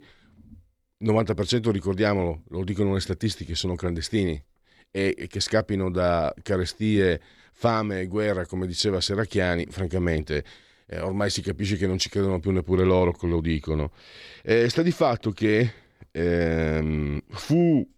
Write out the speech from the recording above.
90%, ricordiamolo, lo dicono le statistiche, sono clandestini e, e che scappino da carestie, fame e guerra, come diceva Seracchiani, francamente, eh, ormai si capisce che non ci credono più neppure loro, che lo dicono. Eh, sta di fatto che ehm, fu